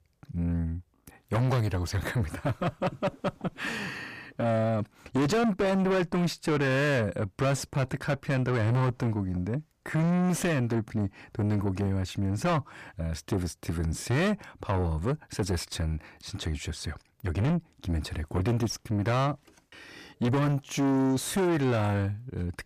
영광이라고 생각합니다. 아, 예전 밴드 활동 시절에 브라스파트 카피한다고 애먹었던 곡인데. 금세 앤돌프니 돋는 고개요 하시면서 스티브 스티븐스의 파워 오브 서제스천 신청해 주셨어요. 여기는 김현철의 골든디스크입니다. 이번 주 수요일 날